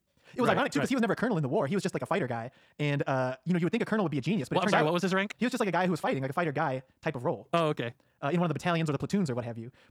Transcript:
it was right, ironic too because right. he was never a colonel in the war. He was just like a fighter guy, and uh, you know, you would think a colonel would be a genius, but well, it turned I'm sorry, out what was his rank? He was just like a guy who was fighting, like a fighter guy type of role. Oh, okay. Uh, in one of the battalions or the platoons or what have you,